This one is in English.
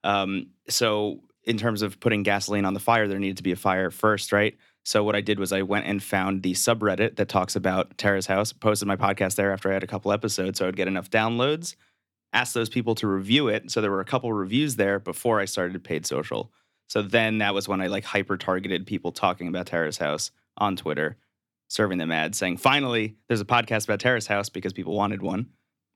so in terms of putting gasoline on the fire, there needed to be a fire first, right? So what I did was I went and found the subreddit that talks about Tara's house, posted my podcast there after I had a couple episodes, so I would get enough downloads. Asked those people to review it, so there were a couple reviews there before I started paid social. So then that was when I like hyper targeted people talking about Tara's house on Twitter, serving them ads saying, "Finally, there's a podcast about Tara's house because people wanted one."